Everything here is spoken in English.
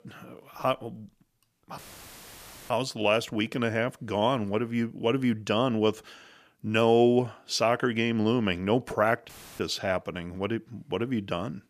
how, how's the last week and a half gone? What have you What have you done with no soccer game looming, no practice happening? What What have you done?